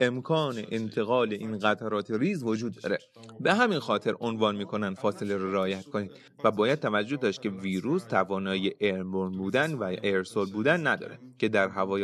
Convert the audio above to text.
امکان انتقال این قطرات ریز وجود داره به همین خاطر عنوان میکنن فاصله را رعایت کنید و باید توجه داشت که ویروس توانایی ارمون بودن و ارسول بودن نداره که در هوای